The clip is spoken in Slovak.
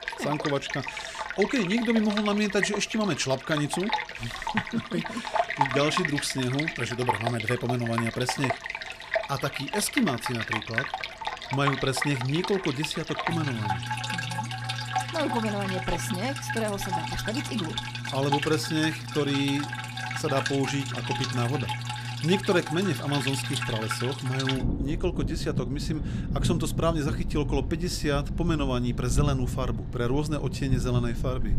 Sankovačka. He. OK, niekto by mohol namietať, že ešte máme člapkanicu. ďalší druh snehu. Takže dobre, máme dve pomenovania pre sneh. A takí eskimáci napríklad majú pre sneh niekoľko desiatok pomenovaní. Majú pomenovanie pre sneh, z ktorého sa dá postaviť iglu. Alebo pre sneh, ktorý sa dá použiť ako pitná voda. Niektoré kmene v amazonských pralesoch majú niekoľko desiatok, myslím, ak som to správne zachytil, okolo 50 pomenovaní pre zelenú farbu, pre rôzne odtiene zelenej farby.